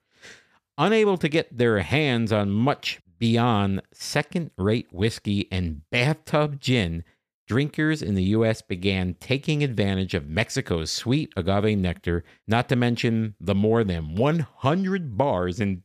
unable to get their hands on much beyond second-rate whiskey and bathtub gin drinkers in the u.s began taking advantage of mexico's sweet agave nectar not to mention the more than 100 bars in